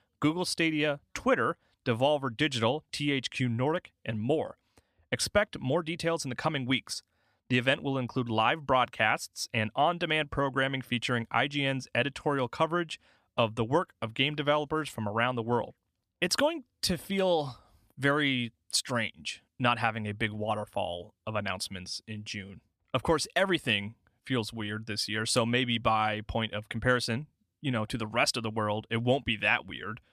Google Stadia, Twitter, Devolver Digital, THQ Nordic, and more. Expect more details in the coming weeks. The event will include live broadcasts and on demand programming featuring IGN's editorial coverage of the work of game developers from around the world. It's going to feel very strange not having a big waterfall of announcements in June. Of course, everything feels weird this year, so maybe by point of comparison, you know to the rest of the world it won't be that weird